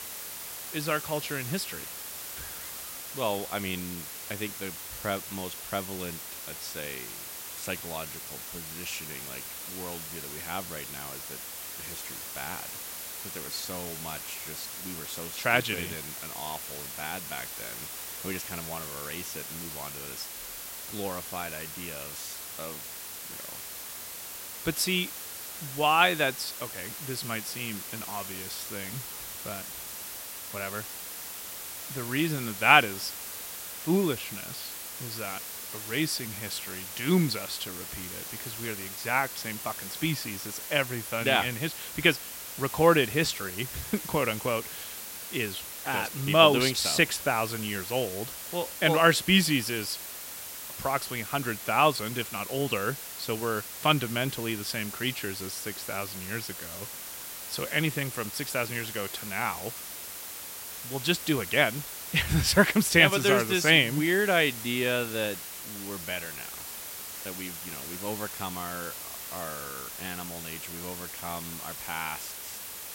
is our culture in history? well, I mean, I think the pre- most prevalent, let's say, psychological positioning, like worldview that we have right now is that the history is bad. But there was so much just we were so tragic and, and awful and bad back then. And we just kind of want to erase it and move on to this glorified idea of of, you know. But see why that's okay this might seem an obvious thing but whatever the reason that that is foolishness is that erasing history dooms us to repeat it because we are the exact same fucking species as everything yeah. in his because recorded history quote unquote is Just at most 6000 years old well, and well. our species is Approximately hundred thousand, if not older. So we're fundamentally the same creatures as six thousand years ago. So anything from six thousand years ago to now, we'll just do again if the circumstances yeah, but there's are the this same. Weird idea that we're better now. That we've you know we've overcome our our animal nature. We've overcome our pasts,